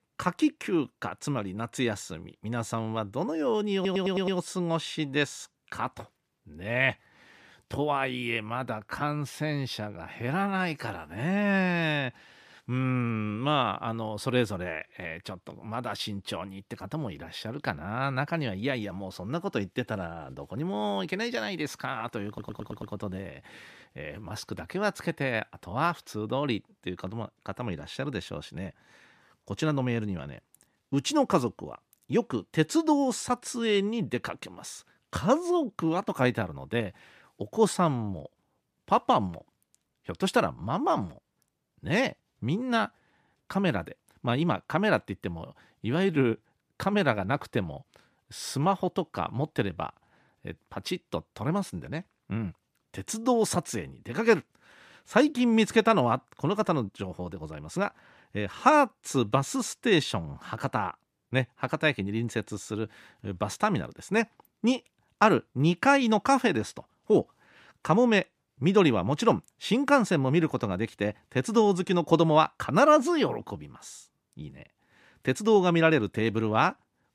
夏季休暇つまり夏休み皆さんはどのようにお過ごしですかとね。とはいえまだ感染者が減らないからね。うんまああのそれぞれ、えー、ちょっとまだ慎重にって方もいらっしゃるかな中にはいやいやもうそんなこと言ってたらどこにも行けないじゃないですかということで、えー、マスクだけはつけてあとは普通通りっていうも方もいらっしゃるでしょうしねこちらのメールにはねうちの家族はよく鉄道撮影に出かけます家族はと書いてあるのでお子さんもパパもひょっとしたらママもねみんなカメラで、まあ、今カメラって言ってもいわゆるカメラがなくてもスマホとか持ってればえパチッと撮れますんでね、うん、鉄道撮影に出かける最近見つけたのはこの方の情報でございますがえハーツバスステーション博多、ね、博多駅に隣接するバスターミナルですねにある2階のカフェですとおうカモメ緑はもちろん新幹線も見ることができて鉄道好きの子供は必ず喜びますいいね鉄道が見られるテーブルは